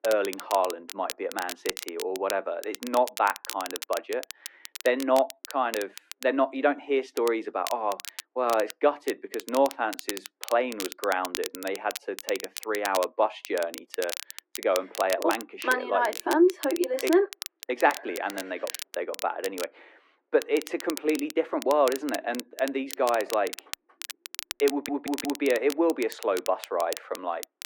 Erling Haaland might be at Man City or whatever. It's not that kind of budget. They're not kind of they're not you don't hear stories about oh, well, it's gutted because North plane was grounded and they had to take a three hour bus journey to to go and play at well, Lancashire. Money United like, fans, hope you're listening. It, exactly. And then they got they got battered anyway. But it's a completely different world, isn't it? And and these guys like it would be a it will be a slow bus ride from like